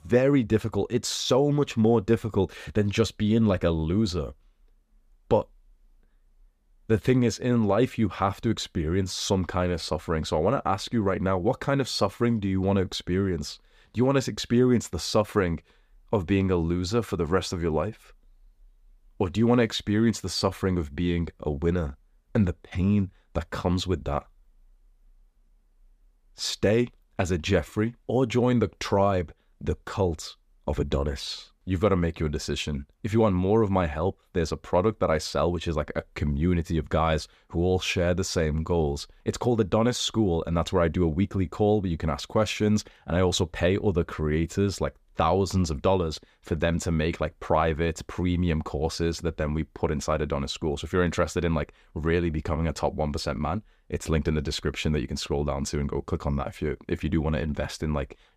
very difficult. It's so much more difficult than just being like a loser. But the thing is, in life, you have to experience some kind of suffering. So, I want to ask you right now what kind of suffering do you want to experience? Do you want to experience the suffering of being a loser for the rest of your life? Or do you want to experience the suffering of being a winner and the pain that comes with that? Stay as a Jeffrey or join the tribe, the cult of Adonis. You've got to make your decision. If you want more of my help, there's a product that I sell, which is like a community of guys who all share the same goals. It's called Adonis School, and that's where I do a weekly call where you can ask questions, and I also pay other creators like thousands of dollars for them to make like private premium courses that then we put inside adonis school so if you're interested in like really becoming a top one percent man it's linked in the description that you can scroll down to and go click on that if you if you do want to invest in like